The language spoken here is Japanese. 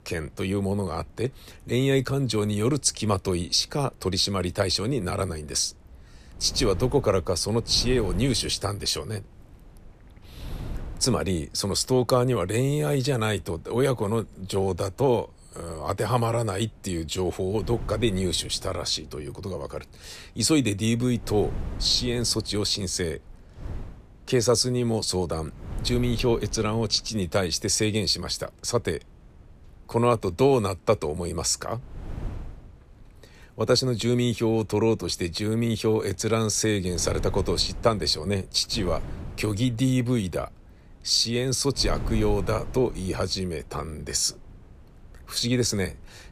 件というものがあって恋愛感情による付きまといしか取り締まり対象にならないんです父はどこからかその知恵を入手したんでしょうねつまりそのストーカーには恋愛じゃないと親子の情だと、うん、当てはまらないっていう情報をどっかで入手したらしいということがわかる急いで DV 等支援措置を申請警察にも相談住民票閲覧を父に対して制限しましたさてこの後どうなったと思いますか私の住民票を取ろうとして住民票閲覧制限されたことを知ったんでしょうね父は虚偽 DV だ支援措置悪用だと言い始めたんです不思議ですね